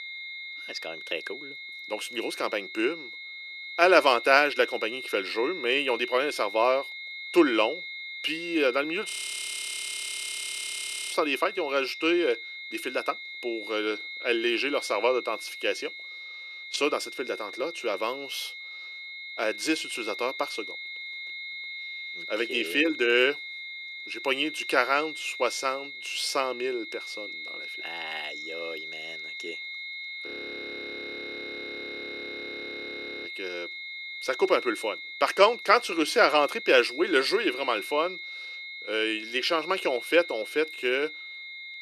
Ah, c'est quand même très cool. Là. Donc, c'est une grosse campagne pub, à l'avantage de la compagnie qui fait le jeu, mais ils ont des problèmes de serveur tout le long. Puis, dans le milieu du temps des fêtes, ils ont rajouté des fils d'attente pour alléger leur serveur d'authentification. Ça, dans cette file d'attente-là, tu avances à 10 utilisateurs par seconde. Okay. Avec des fils de, j'ai pogné du 40, du 60, du 100 000 personnes dans la file. Aïe, ah, aïe, man, OK. Fait que. Ça coupe un peu le fun. Par contre, quand tu réussis à rentrer et à jouer, le jeu est vraiment le fun. Euh, les changements qu'ils ont fait ont fait que